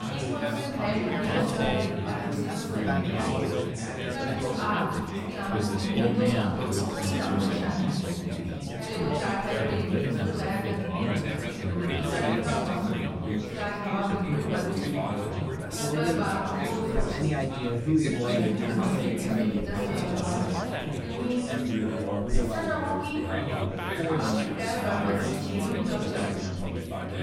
एक पर उसने बहन भाई को सुल दिया और दूसरी पर स्वयंलेट गई परंतु आज उसकी आंखों में नींदों का कोई नामो निशान नहीं था पहले वो चार पर लेटती ही सो जाया करती थी एक तो गर्मी का मौसम दूसरे आज हवा बिल्कुल बंद थी पल पल बात वो सोचती इतनी गर्मी उमस में कैसे भीतर सोया हुआ है कहीं ऐसा ना हो कि और उसके पैर बरबस ही सीढ़ियों की ओर चल पड़ते